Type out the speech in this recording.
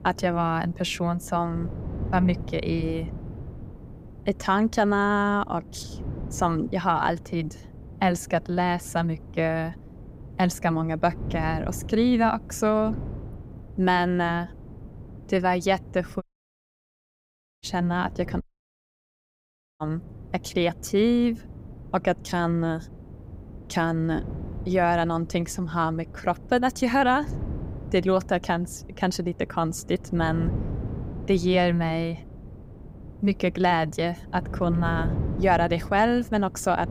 att jag var en person som var mycket i, i tankarna och som jag har alltid älskat. Läsa mycket, älska många böcker och skriva också. Men det var jättesjukt erkänna att jag kan som är kreativ och att kan, kan göra någonting som har med kroppen att göra. Det låter kans- kanske lite konstigt, men det ger mig mycket glädje att kunna göra det själv, men också